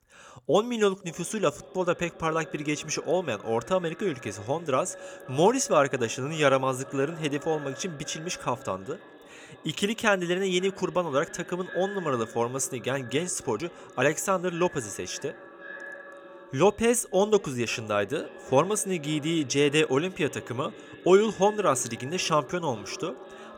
10 milyonluk nüfusuyla futbolda pek parlak bir geçmişi olmayan Orta Amerika ülkesi Honduras, Morris ve arkadaşının yaramazlıkların hedefi olmak için biçilmiş kaftandı. İkili kendilerine yeni kurban olarak takımın 10 numaralı formasını giyen genç sporcu Alexander Lopez'i seçti. Lopez 19 yaşındaydı. Formasını giydiği CD Olimpia takımı o yıl Honduras Ligi'nde şampiyon olmuştu.